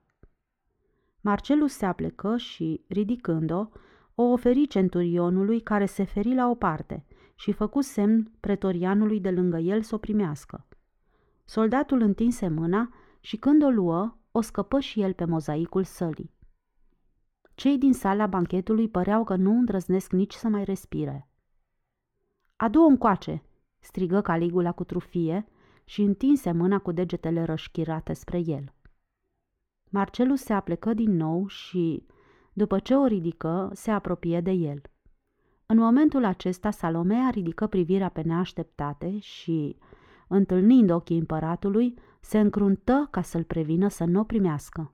Marcelus se aplecă și, ridicând-o, o oferi centurionului care se feri la o parte și făcu semn pretorianului de lângă el să o primească. Soldatul întinse mâna și când o luă, o scăpă și el pe mozaicul sălii. Cei din sala banchetului păreau că nu îndrăznesc nici să mai respire. Adu-o încoace!" strigă Caligula cu trufie, și întinse mâna cu degetele rășchirate spre el. Marcelus se aplecă din nou și, după ce o ridică, se apropie de el. În momentul acesta, Salomea ridică privirea pe neașteptate și, întâlnind ochii împăratului, se încruntă ca să-l prevină să nu o primească.